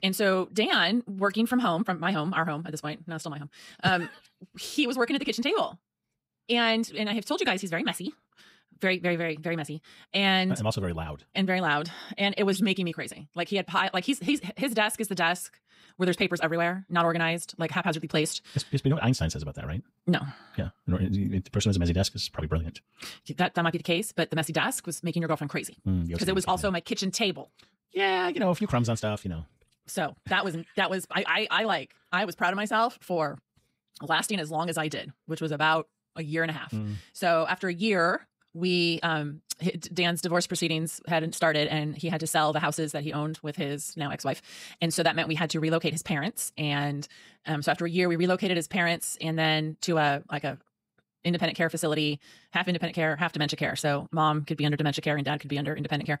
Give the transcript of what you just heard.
and so Dan working from home from my home our home at this point no still my home um, he was working at the kitchen table. And and I have told you guys he's very messy, very very very, very messy. And I'm also very loud and very loud. and it was making me crazy. Like he had like he's he's his desk is the desk where there's papers everywhere, not organized like haphazardly placed. Yes, yes, but you know what Einstein says about that, right? No yeah the person who has a messy desk is probably brilliant that that might be the case but the messy desk was making your girlfriend crazy mm, cuz it was, was also out. my kitchen table yeah you know a few crumbs on stuff you know so that was that was i i i like i was proud of myself for lasting as long as i did which was about a year and a half mm. so after a year we um Dan's divorce proceedings had not started and he had to sell the houses that he owned with his now ex-wife. And so that meant we had to relocate his parents and um so after a year we relocated his parents and then to a like a independent care facility, half independent care, half dementia care. So mom could be under dementia care and dad could be under independent care.